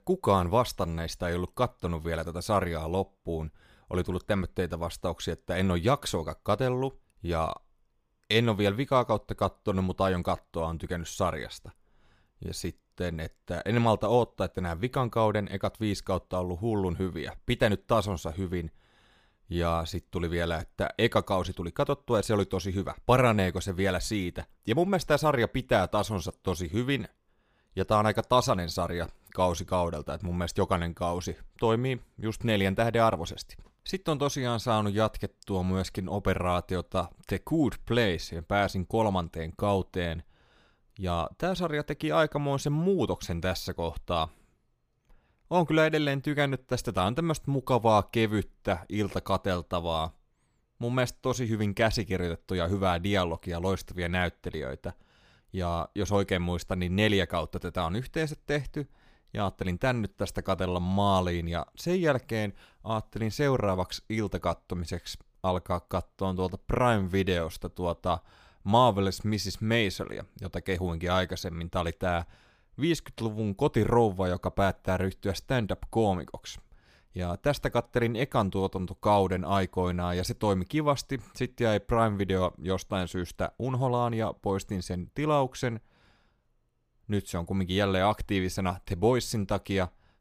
kukaan vastanneista ei ollut kattonut vielä tätä sarjaa loppuun. Oli tullut tämmöitä vastauksia, että en ole jaksoakaan katsellut ja en ole vielä vikaa kautta kattonut, mutta aion kattoa, on tykännyt sarjasta. Ja sitten, että en malta että nämä vikan kauden ekat viisi kautta on ollut hullun hyviä, pitänyt tasonsa hyvin, ja sitten tuli vielä, että eka kausi tuli katsottua ja se oli tosi hyvä. Paraneeko se vielä siitä? Ja mun mielestä tämä sarja pitää tasonsa tosi hyvin. Ja tämä on aika tasainen sarja kausi kaudelta. Että mun mielestä jokainen kausi toimii just neljän tähden arvoisesti. Sitten on tosiaan saanut jatkettua myöskin operaatiota The Good Place. Ja pääsin kolmanteen kauteen. Ja tää sarja teki aikamoisen muutoksen tässä kohtaa on kyllä edelleen tykännyt tästä. Tämä on tämmöistä mukavaa, kevyttä, iltakateltavaa. Mun mielestä tosi hyvin käsikirjoitettu ja hyvää dialogia, loistavia näyttelijöitä. Ja jos oikein muistan, niin neljä kautta tätä on yhteensä tehty. Ja ajattelin tännyt tästä katella maaliin. Ja sen jälkeen ajattelin seuraavaksi iltakattomiseksi alkaa katsoa tuolta Prime-videosta tuota Marvelous Mrs. Maiselia, jota kehuinkin aikaisemmin. Tämä oli tämä 50-luvun kotirouva, joka päättää ryhtyä stand-up-koomikoksi. Ja tästä katterin ekan tuotantokauden aikoinaan ja se toimi kivasti. Sitten jäi Prime Video jostain syystä unholaan ja poistin sen tilauksen. Nyt se on kuitenkin jälleen aktiivisena The Boysin takia.